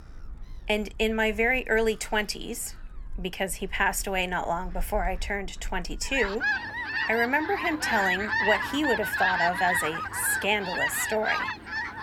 And in my very early 20s, because he passed away not long before I turned 22, I remember him telling what he would have thought of as a scandalous story.